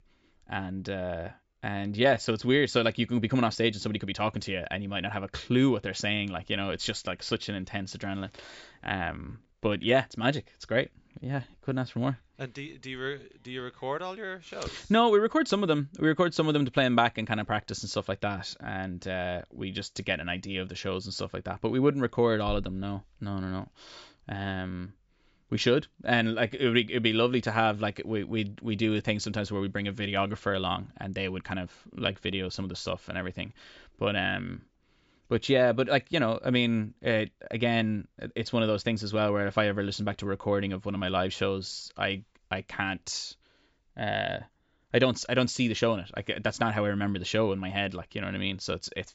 and uh and yeah, so it's weird. So like, you can be coming off stage and somebody could be talking to you, and you might not have a clue what they're saying. Like, you know, it's just like such an intense adrenaline. Um, but yeah, it's magic. It's great. Yeah, couldn't ask for more. And do do you re- do you record all your shows? No, we record some of them. We record some of them to play them back and kind of practice and stuff like that. And uh, we just to get an idea of the shows and stuff like that. But we wouldn't record all of them. No, no, no, no. Um, we should, and like it would be, it'd be lovely to have. Like we we we do things sometimes where we bring a videographer along, and they would kind of like video some of the stuff and everything. But um, but yeah, but like you know, I mean, it, again, it's one of those things as well where if I ever listen back to a recording of one of my live shows, I I can't, uh, I don't I don't see the show in it. Like that's not how I remember the show in my head. Like you know what I mean. So it's it